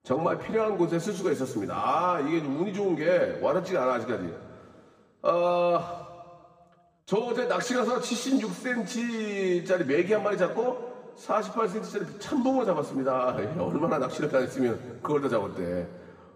정말 필요한 곳에 쓸 수가 있었습니다. 아 이게 운이 좋은 게 와닿지가 않아 아직까지. 어, 저 어제 낚시 가서 76cm짜리 메기 한 마리 잡고. 48cm짜리 참붕어 잡았습니다. 예, 얼마나 낚시를 다녔으면 그걸 다 잡았대.